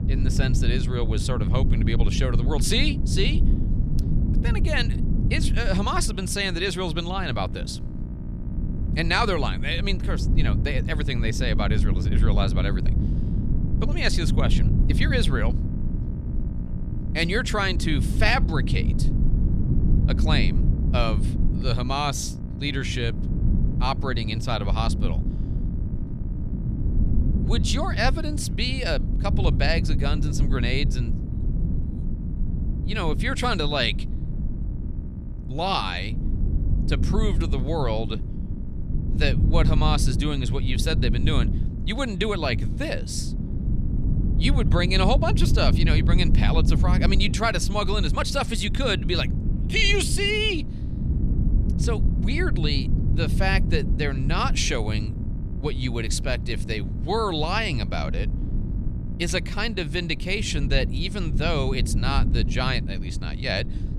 in the sense that Israel was sort of hoping to be able to show to the world, see? See? But then again, is, uh, Hamas has been saying that Israel's been lying about this. And now they're lying. I mean, of course, you know, they, everything they say about Israel is Israel lies about everything. But let me ask you this question If you're Israel and you're trying to fabricate a claim of the Hamas leadership operating inside of a hospital, would your evidence be a couple of bags of guns and some grenades? And, you know, if you're trying to like, Lie to prove to the world that what Hamas is doing is what you've said they've been doing, you wouldn't do it like this. You would bring in a whole bunch of stuff. You know, you bring in pallets of rock. I mean, you'd try to smuggle in as much stuff as you could to be like, do you see? So, weirdly, the fact that they're not showing what you would expect if they were lying about it is a kind of vindication that even though it's not the giant, at least not yet,